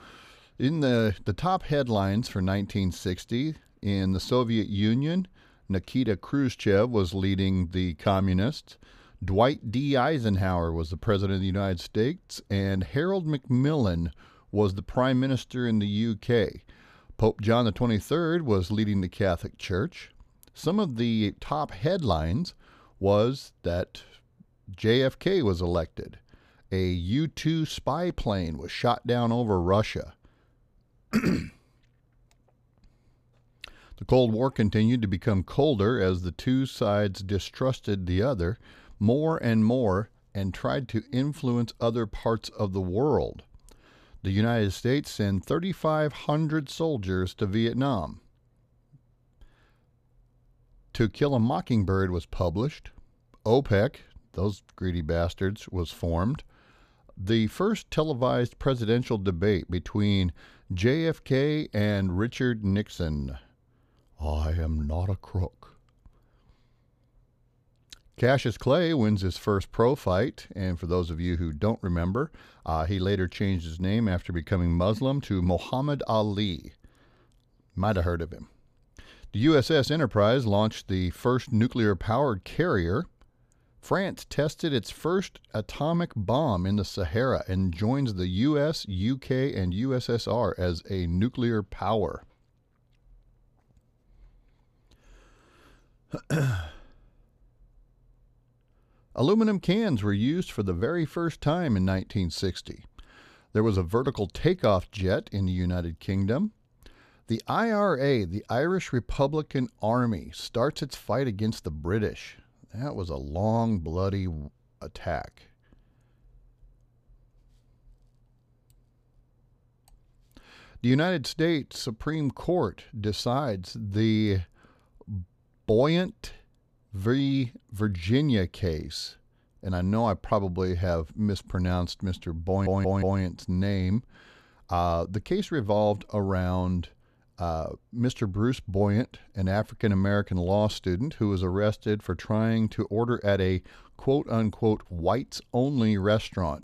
in the, the top headlines for 1960 in the soviet union nikita khrushchev was leading the communists dwight d eisenhower was the president of the united states and harold macmillan was the prime minister in the u k pope john the twenty third was leading the catholic church some of the top headlines was that JFK was elected. A U 2 spy plane was shot down over Russia. the Cold War continued to become colder as the two sides distrusted the other more and more and tried to influence other parts of the world. The United States sent 3,500 soldiers to Vietnam. To Kill a Mockingbird was published. OPEC those greedy bastards, was formed. The first televised presidential debate between JFK and Richard Nixon. I am not a crook. Cassius Clay wins his first pro fight, and for those of you who don't remember, uh, he later changed his name after becoming Muslim to Muhammad Ali. Might have heard of him. The USS Enterprise launched the first nuclear-powered carrier, France tested its first atomic bomb in the Sahara and joins the US, UK, and USSR as a nuclear power. Aluminum cans were used for the very first time in 1960. There was a vertical takeoff jet in the United Kingdom. The IRA, the Irish Republican Army, starts its fight against the British. That was a long, bloody attack. The United States Supreme Court decides the Boyant v. Virginia case. And I know I probably have mispronounced Mr. Boyant's name. Uh, the case revolved around. Uh, mr bruce boyant an african american law student who was arrested for trying to order at a quote unquote whites only